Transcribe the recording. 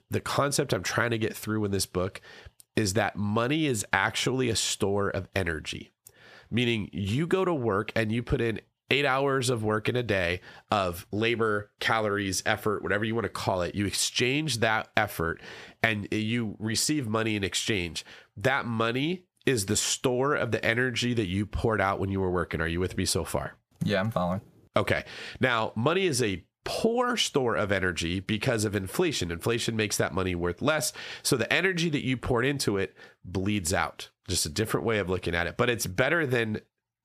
the concept I'm trying to get through in this book. Is that money is actually a store of energy, meaning you go to work and you put in eight hours of work in a day of labor, calories, effort, whatever you want to call it. You exchange that effort and you receive money in exchange. That money is the store of the energy that you poured out when you were working. Are you with me so far? Yeah, I'm following. Okay. Now, money is a Poor store of energy because of inflation. Inflation makes that money worth less, so the energy that you poured into it bleeds out. just a different way of looking at it. But it's better than